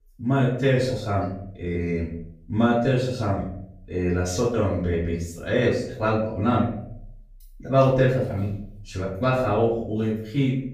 מה יותר חכם, אה, מה יותר חכם אה, לעשות היום ב- ב- בישראל, בכלל בעולם? דבר יותר חכם, שבטווח הארוך הוא רווחי,